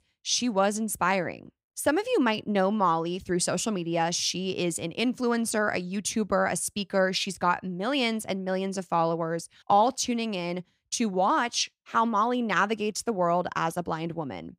she was inspiring. Some of you might know Molly through social media. She is an influencer, a YouTuber, a speaker. She's got millions and millions of followers all tuning in. To watch how Molly navigates the world as a blind woman.